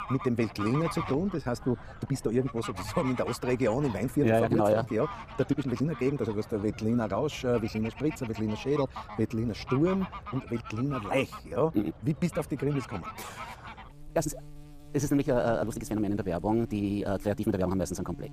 mit dem Weltliner zu tun. Das heißt, du, du bist da irgendwo sozusagen in der Ostregion, im Weinviertel ja. ja, genau, ja. ja der typischen Wettliner Gegend. Also du hast der Weltliner Rausch, Wettliner Spritzer, Wettliner Schädel, Wettliner Sturm. Und Weltliner Reich. ja. Wie bist du auf die Krimis gekommen? Erstens, es ist nämlich ein, ein lustiges Phänomen in der Werbung. Die Kreativen in der Werbung haben meistens ein